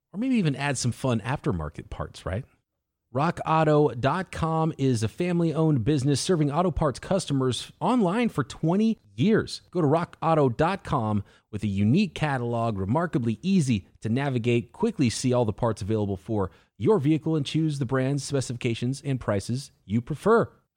Or maybe even add some fun aftermarket parts, right? RockAuto.com is a family owned business serving auto parts customers online for 20 years. Go to RockAuto.com with a unique catalog, remarkably easy to navigate. Quickly see all the parts available for your vehicle and choose the brands, specifications, and prices you prefer.